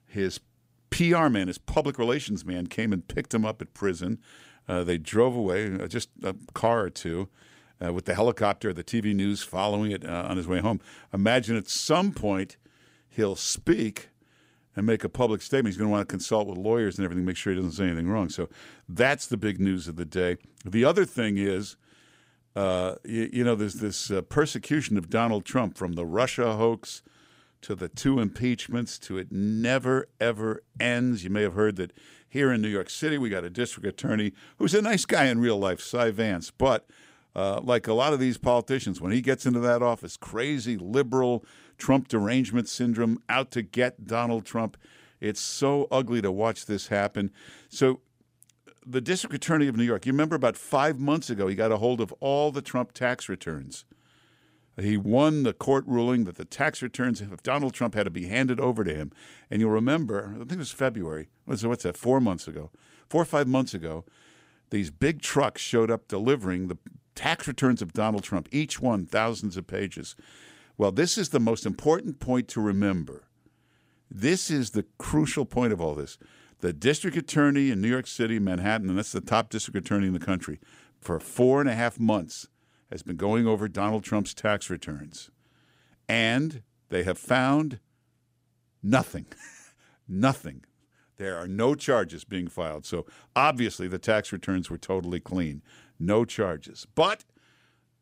His PR man, his public relations man, came and picked him up at prison. Uh, they drove away, just a car or two. Uh, with the helicopter, the TV news following it uh, on his way home. Imagine at some point he'll speak and make a public statement. He's going to want to consult with lawyers and everything, make sure he doesn't say anything wrong. So that's the big news of the day. The other thing is, uh, you, you know, there's this uh, persecution of Donald Trump from the Russia hoax to the two impeachments to it never, ever ends. You may have heard that here in New York City, we got a district attorney who's a nice guy in real life, Cy Vance, but. Uh, like a lot of these politicians, when he gets into that office, crazy liberal Trump derangement syndrome out to get Donald Trump. It's so ugly to watch this happen. So, the district attorney of New York, you remember about five months ago, he got a hold of all the Trump tax returns. He won the court ruling that the tax returns of Donald Trump had to be handed over to him. And you'll remember, I think it was February, what's that, four months ago, four or five months ago, these big trucks showed up delivering the Tax returns of Donald Trump, each one thousands of pages. Well, this is the most important point to remember. This is the crucial point of all this. The district attorney in New York City, Manhattan, and that's the top district attorney in the country, for four and a half months has been going over Donald Trump's tax returns. And they have found nothing, nothing. There are no charges being filed. So obviously, the tax returns were totally clean. No charges. But